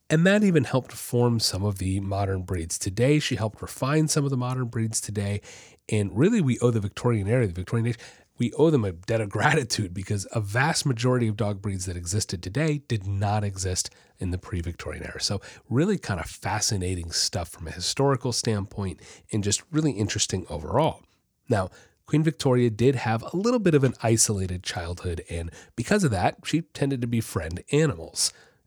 And that even helped form some of the modern breeds today. She helped refine some of the modern breeds today. And really, we owe the Victorian era, the Victorian age. We owe them a debt of gratitude because a vast majority of dog breeds that existed today did not exist in the pre-Victorian era. So, really, kind of fascinating stuff from a historical standpoint, and just really interesting overall. Now, Queen Victoria did have a little bit of an isolated childhood, and because of that, she tended to befriend animals.